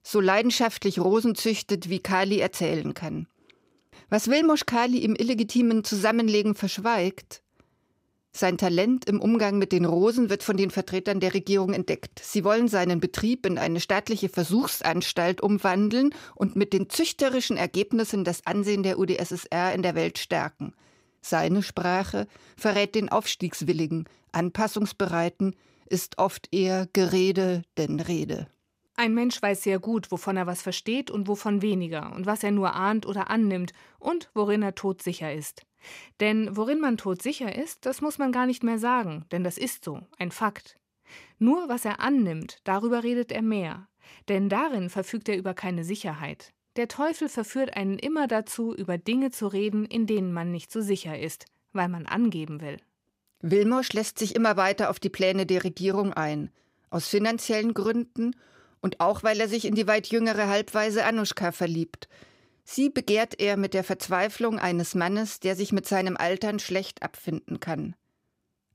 so leidenschaftlich Rosen züchtet, wie Kali erzählen kann. Was Wilmosch Kali im illegitimen Zusammenlegen verschweigt? Sein Talent im Umgang mit den Rosen wird von den Vertretern der Regierung entdeckt. Sie wollen seinen Betrieb in eine staatliche Versuchsanstalt umwandeln und mit den züchterischen Ergebnissen das Ansehen der UdSSR in der Welt stärken. Seine Sprache verrät den Aufstiegswilligen. Anpassungsbereiten ist oft eher Gerede denn Rede. Ein Mensch weiß sehr gut, wovon er was versteht und wovon weniger und was er nur ahnt oder annimmt und worin er todsicher ist. Denn worin man todsicher ist, das muss man gar nicht mehr sagen, denn das ist so, ein Fakt. Nur was er annimmt, darüber redet er mehr. Denn darin verfügt er über keine Sicherheit. Der Teufel verführt einen immer dazu, über Dinge zu reden, in denen man nicht so sicher ist, weil man angeben will. Wilmosch lässt sich immer weiter auf die Pläne der Regierung ein. Aus finanziellen Gründen und auch, weil er sich in die weit jüngere Halbweise Anuschka verliebt. Sie begehrt er mit der Verzweiflung eines Mannes, der sich mit seinem Altern schlecht abfinden kann.